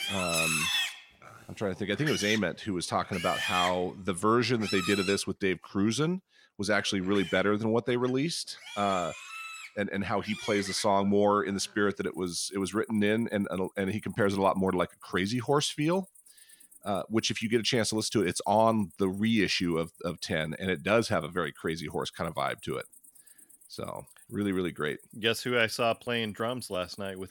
Um, I'm trying to think. I think it was Ament who was talking about how the version that they did of this with Dave Cruzen was actually really better than what they released, uh, and and how he plays the song more in the spirit that it was it was written in, and and he compares it a lot more to like a Crazy Horse feel. Uh, which, if you get a chance to listen to it, it's on the reissue of of ten, and it does have a very crazy horse kind of vibe to it. So, really, really great. Guess who I saw playing drums last night